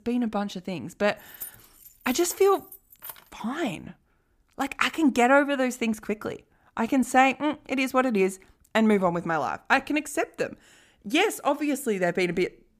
been a bunch of things, but I just feel fine. Like, I can get over those things quickly. I can say, mm, it is what it is, and move on with my life. I can accept them. Yes, obviously, they've been a bit